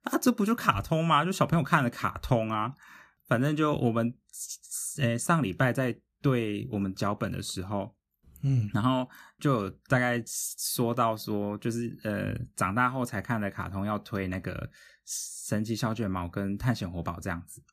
啊，这不就卡通吗？就小朋友看的卡通啊，反正就我们诶、欸、上礼拜在对我们脚本的时候，嗯，然后就大概说到说，就是呃长大后才看的卡通要推那个神奇小卷毛跟探险活宝这样子。